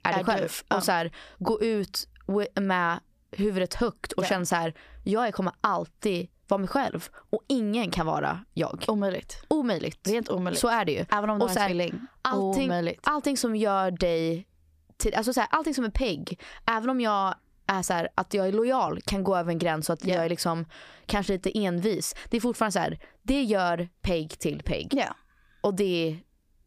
är, är dig själv. Du? Och så här mm. gå ut med huvudet högt och yeah. känna så här: jag kommer alltid vara mig själv. Och ingen kan vara jag. Omöjligt. Omöjligt. omöjligt. omöjligt. Så är det ju. Även om du är så här, allting, allting som gör dig till, alltså så här, allting som är peg, även om jag är så här, Att jag är lojal kan gå över en gräns och yeah. jag är liksom, kanske lite envis. Det är fortfarande så här: det gör peg till peg. Yeah. Och det